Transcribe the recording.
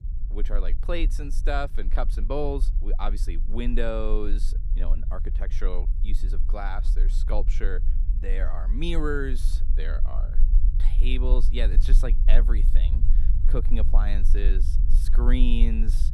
which are like plates and stuff, and cups and bowls. We, obviously, windows, you know, and architectural uses of glass. There's sculpture there are mirrors there are tables yeah it's just like everything cooking appliances screens